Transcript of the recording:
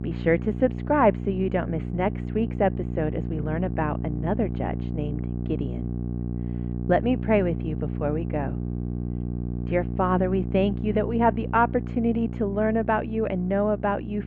Be sure to subscribe so you don't miss next week's episode as we learn about another judge named Gideon. Let me pray with you before we go. Dear Father, we thank you that we have the opportunity to learn about you and know about you